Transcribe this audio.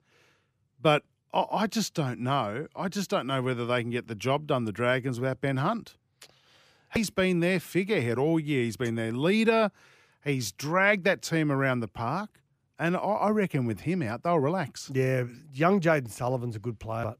But I, I just don't know. I just don't know whether they can get the job done, the Dragons, without Ben Hunt. He's been their figurehead all year. He's been their leader. He's dragged that team around the park. And I reckon with him out, they'll relax. Yeah, young Jaden Sullivan's a good player. But